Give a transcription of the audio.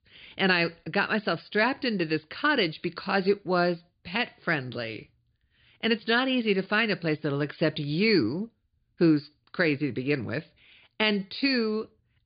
And I got myself strapped into this cottage because it was pet friendly. And it's not easy to find a place that'll accept you, who's crazy to begin with, and two